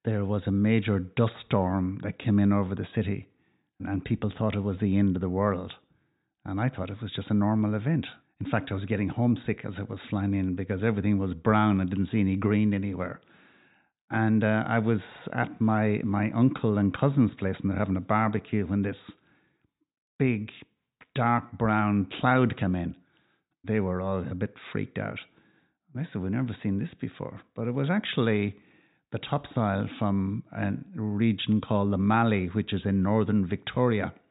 there was a major dust storm that came in over the city, and people thought it was the end of the world. And I thought it was just a normal event. In fact, I was getting homesick as I was flying in because everything was brown and didn't see any green anywhere. And uh, I was at my, my uncle and cousin's place, and they're having a barbecue when this big, dark brown cloud came in. They were all a bit freaked out. I said, we've never seen this before. But it was actually the topsoil from a region called the Mallee, which is in northern Victoria,